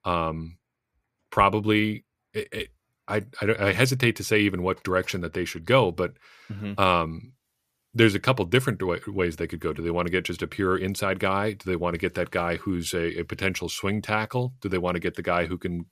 Um, probably, it, it, I, I I hesitate to say even what direction that they should go, but mm-hmm. um, there's a couple different do- ways they could go. Do they want to get just a pure inside guy? Do they want to get that guy who's a, a potential swing tackle? Do they want to get the guy who can